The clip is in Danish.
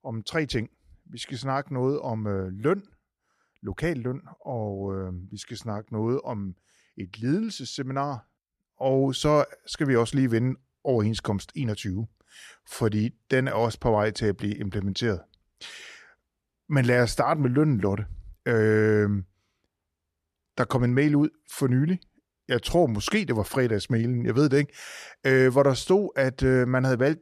om tre ting. Vi skal snakke noget om øh, løn. Lokal løn, og øh, vi skal snakke noget om et ledelsesseminar. Og så skal vi også lige vende overenskomst 21, fordi den er også på vej til at blive implementeret. Men lad os starte med lønnen, Lotte. Øh, der kom en mail ud for nylig. Jeg tror måske det var fredagsmailen. Jeg ved det ikke. Øh, hvor der stod, at øh, man havde